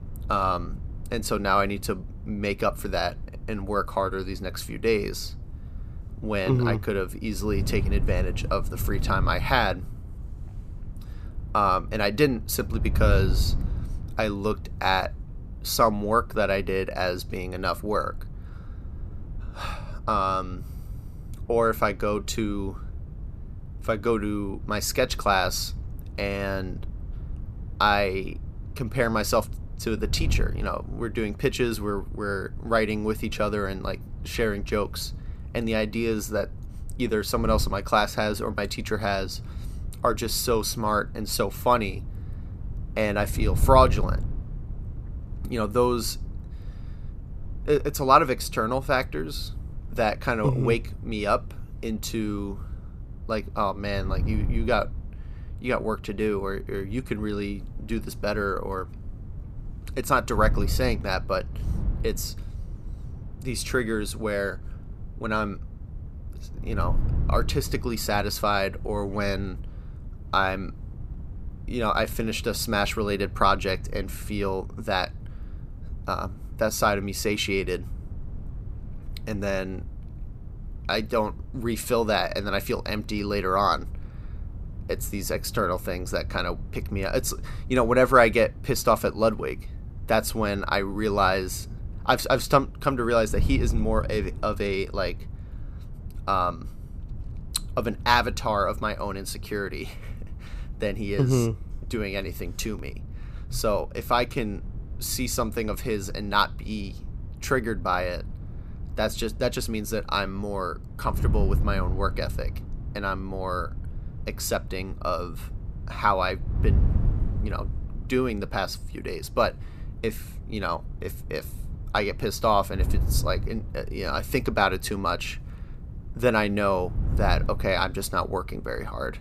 um, and so now I need to make up for that and work harder these next few days, when mm-hmm. I could have easily taken advantage of the free time I had, um, and I didn't simply because I looked at some work that I did as being enough work. Um, or if I go to, if I go to my sketch class and i compare myself to the teacher you know we're doing pitches we're we're writing with each other and like sharing jokes and the ideas that either someone else in my class has or my teacher has are just so smart and so funny and i feel fraudulent you know those it's a lot of external factors that kind of mm-hmm. wake me up into like oh man like you you got you got work to do or, or you can really do this better or it's not directly saying that, but it's these triggers where when I'm, you know, artistically satisfied or when I'm, you know, I finished a smash related project and feel that um, that side of me satiated. And then I don't refill that and then I feel empty later on. It's these external things that kind of pick me up. It's, you know, whenever I get pissed off at Ludwig, that's when I realize I've, I've stumped, come to realize that he is more of a, of a like um, of an avatar of my own insecurity than he is mm-hmm. doing anything to me. So if I can see something of his and not be triggered by it, that's just that just means that I'm more comfortable with my own work ethic and I'm more accepting of how i've been you know doing the past few days but if you know if if i get pissed off and if it's like in, you know i think about it too much then i know that okay i'm just not working very hard